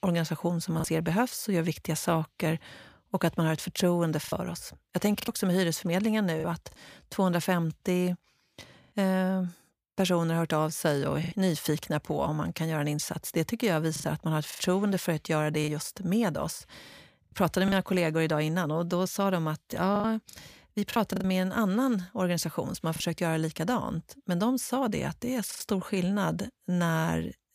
organisation som man ser behövs och gör viktiga saker och att man har ett förtroende för oss. Jag tänker också med Hyresförmedlingen nu att 250 eh, personer har hört av sig och är nyfikna på om man kan göra en insats. Det tycker jag visar att man har ett förtroende för att göra det just med oss. Jag pratade med mina kollegor idag innan och då sa de att ja... Vi pratade med en annan organisation som har försökt göra likadant, men de sa det att det är så stor skillnad när